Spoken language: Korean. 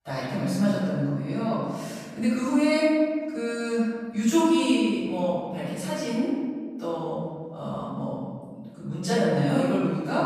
이렇게 말씀하셨다는 거예요. 근데 그 후에 그, 유족이, 뭐, 밝힌 사진, 또, 어, 뭐, 그 문자였나요? 이걸 보니까,